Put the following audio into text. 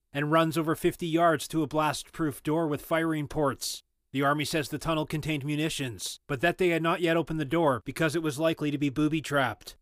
and runs over 50 yards to a blast proof door with firing ports. The army says the tunnel contained munitions, but that they had not yet opened the door because it was likely to be booby trapped.